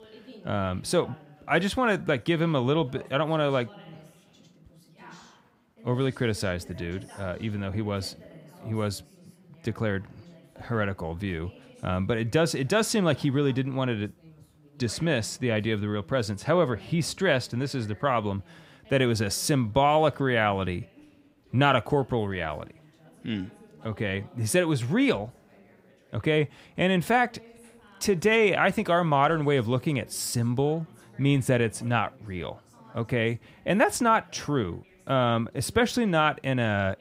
so i just want to like give him a little bit i don't want to like overly criticize the dude uh, even though he was he was declared heretical view um, but it does, it does seem like he really didn't want to dismiss the idea of the real presence however he stressed and this is the problem that it was a symbolic reality not a corporal reality hmm. Okay. He said it was real. Okay. And in fact, today, I think our modern way of looking at symbol means that it's not real. Okay. And that's not true, Um, especially not in